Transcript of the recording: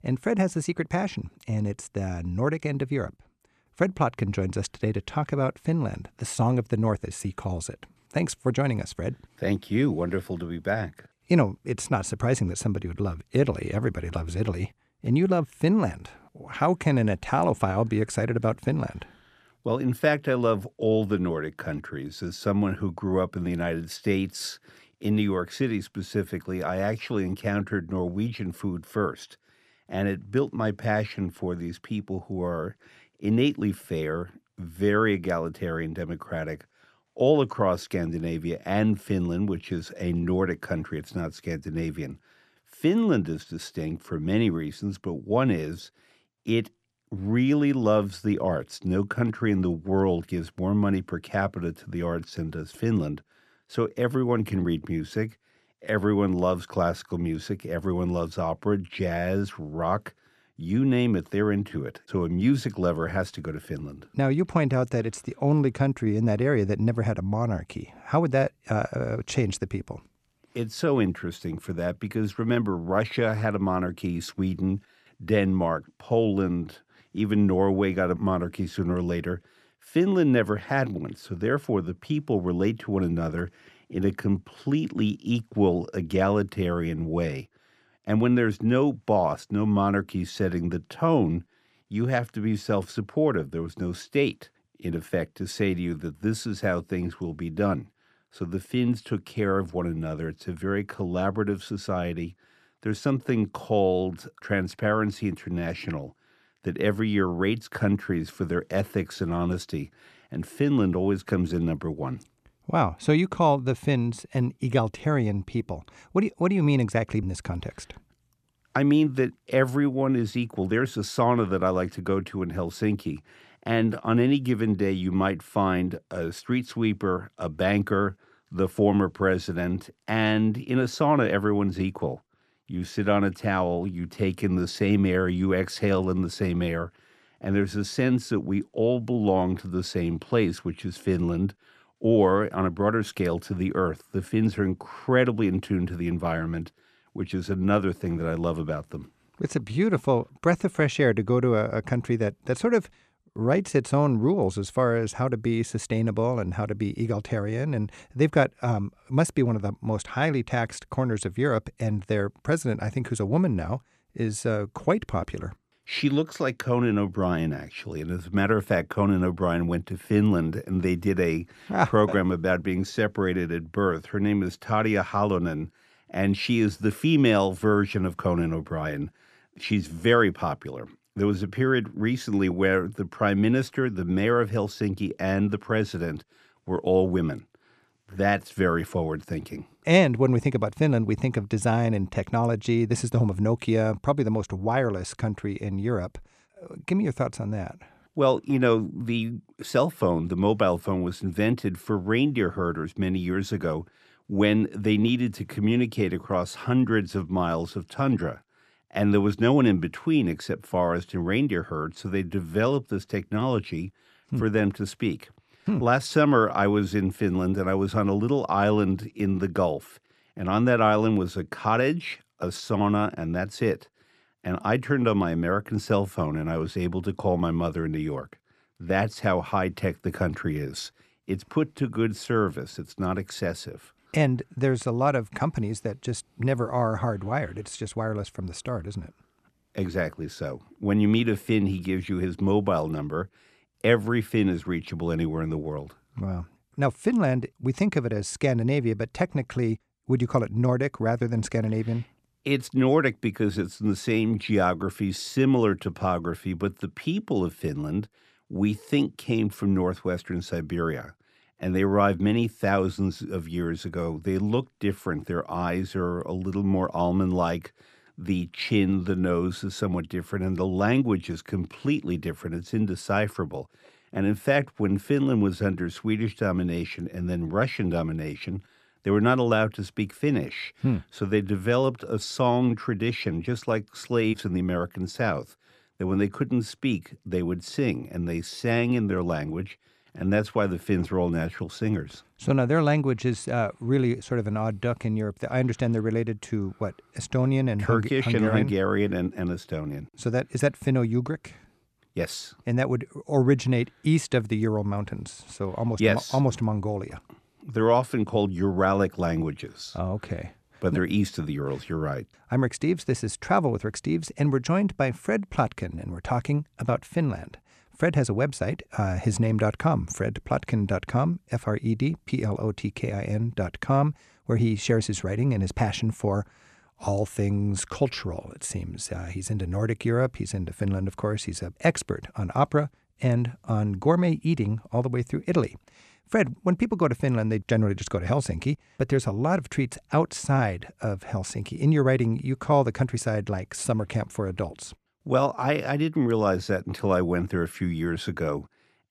And Fred has a secret passion, and it's the Nordic end of Europe. Fred Plotkin joins us today to talk about Finland, the song of the North, as he calls it. Thanks for joining us, Fred. Thank you. Wonderful to be back. You know, it's not surprising that somebody would love Italy. Everybody loves Italy. And you love Finland. How can an Italophile be excited about Finland? Well, in fact, I love all the Nordic countries. As someone who grew up in the United States, in New York City specifically, I actually encountered Norwegian food first. And it built my passion for these people who are. Innately fair, very egalitarian, democratic, all across Scandinavia and Finland, which is a Nordic country. It's not Scandinavian. Finland is distinct for many reasons, but one is it really loves the arts. No country in the world gives more money per capita to the arts than does Finland. So everyone can read music, everyone loves classical music, everyone loves opera, jazz, rock. You name it, they're into it. So a music lover has to go to Finland. Now, you point out that it's the only country in that area that never had a monarchy. How would that uh, uh, change the people? It's so interesting for that because remember, Russia had a monarchy, Sweden, Denmark, Poland, even Norway got a monarchy sooner or later. Finland never had one. So, therefore, the people relate to one another in a completely equal, egalitarian way. And when there's no boss, no monarchy setting the tone, you have to be self supportive. There was no state, in effect, to say to you that this is how things will be done. So the Finns took care of one another. It's a very collaborative society. There's something called Transparency International that every year rates countries for their ethics and honesty. And Finland always comes in number one. Wow, so you call the Finns an egalitarian people. What do you, what do you mean exactly in this context? I mean that everyone is equal. There's a sauna that I like to go to in Helsinki, and on any given day you might find a street sweeper, a banker, the former president, and in a sauna everyone's equal. You sit on a towel, you take in the same air, you exhale in the same air, and there's a sense that we all belong to the same place, which is Finland. Or on a broader scale, to the earth. The Finns are incredibly in tune to the environment, which is another thing that I love about them. It's a beautiful breath of fresh air to go to a, a country that, that sort of writes its own rules as far as how to be sustainable and how to be egalitarian. And they've got, um, must be one of the most highly taxed corners of Europe. And their president, I think, who's a woman now, is uh, quite popular. She looks like Conan O'Brien, actually. And as a matter of fact, Conan O'Brien went to Finland and they did a program about being separated at birth. Her name is Tadia Halonen, and she is the female version of Conan O'Brien. She's very popular. There was a period recently where the prime minister, the mayor of Helsinki, and the president were all women. That's very forward thinking. And when we think about Finland, we think of design and technology. This is the home of Nokia, probably the most wireless country in Europe. Uh, give me your thoughts on that. Well, you know, the cell phone, the mobile phone was invented for reindeer herders many years ago when they needed to communicate across hundreds of miles of tundra and there was no one in between except forest and reindeer herds, so they developed this technology hmm. for them to speak. Last summer, I was in Finland and I was on a little island in the Gulf. And on that island was a cottage, a sauna, and that's it. And I turned on my American cell phone and I was able to call my mother in New York. That's how high tech the country is. It's put to good service, it's not excessive. And there's a lot of companies that just never are hardwired. It's just wireless from the start, isn't it? Exactly so. When you meet a Finn, he gives you his mobile number. Every Finn is reachable anywhere in the world. Wow. Now, Finland, we think of it as Scandinavia, but technically, would you call it Nordic rather than Scandinavian? It's Nordic because it's in the same geography, similar topography, but the people of Finland, we think, came from northwestern Siberia. And they arrived many thousands of years ago. They look different, their eyes are a little more almond like. The chin, the nose is somewhat different, and the language is completely different. It's indecipherable. And in fact, when Finland was under Swedish domination and then Russian domination, they were not allowed to speak Finnish. Hmm. So they developed a song tradition, just like slaves in the American South, that when they couldn't speak, they would sing, and they sang in their language. And that's why the Finns are all natural singers. So now their language is uh, really sort of an odd duck in Europe. I understand they're related to what Estonian and Turkish Hung- and Hungarian, Hungarian and, and Estonian. so is that is that Finno-Ugric. Yes. And that would originate east of the Ural Mountains. So almost yes. mo- almost Mongolia. They're often called Uralic languages. Okay. But they're east of the Urals. You're right. I'm Rick Steves. This is Travel with Rick Steves, and we're joined by Fred Plotkin, and we're talking about Finland. Fred has a website, uh, hisname.com, fredplotkin.com, F R E D, P L O T K I N.com, where he shares his writing and his passion for all things cultural, it seems. Uh, he's into Nordic Europe. He's into Finland, of course. He's an expert on opera and on gourmet eating all the way through Italy. Fred, when people go to Finland, they generally just go to Helsinki, but there's a lot of treats outside of Helsinki. In your writing, you call the countryside like summer camp for adults well I, I didn't realize that until i went there a few years ago